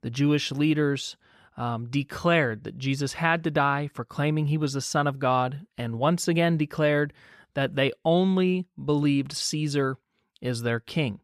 the Jewish leaders. Um, declared that Jesus had to die for claiming he was the Son of God, and once again declared that they only believed Caesar is their king.